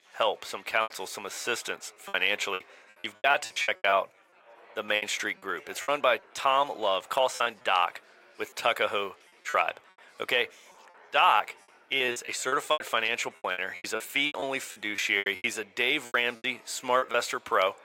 help, some counsel, some assistance financially, you've got to check out the Main Street Group. It's run by Tom Love. Call sign Doc with Tuckahoe Tribe. Okay, Doc. Is a certified financial planner. He's a fee only fiduciary. He's a Dave Ramsey Smart Vestor Pro.